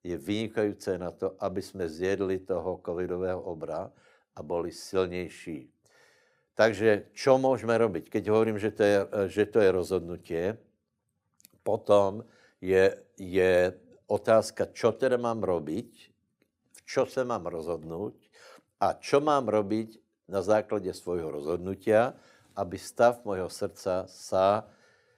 je vynikajúce na to, aby jsme zjedli toho covidového obra a byli silnější. Takže, co můžeme robit? Když hovorím, že to je, je rozhodnutí, potom je, je otázka, co tedy mám robit, v čo se mám rozhodnout a co mám robit na základě svojho rozhodnutia. aby stav mého srdca sa